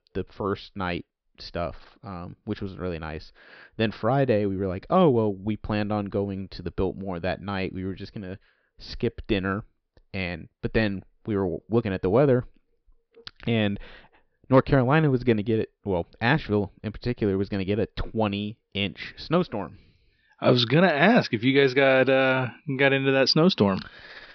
the first night stuff um which was really nice then friday we were like oh well we planned on going to the biltmore that night we were just gonna skip dinner and but then we were looking at the weather, and North Carolina was going to get it. Well, Asheville, in particular, was going to get a twenty-inch snowstorm. I was going to ask if you guys got uh, got into that snowstorm.